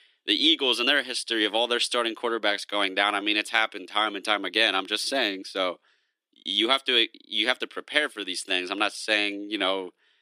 the Eagles and their history of all their starting quarterbacks going down. I mean, it's happened time and time again. I'm just saying. So you have to you have to prepare for these things. I'm not saying you know.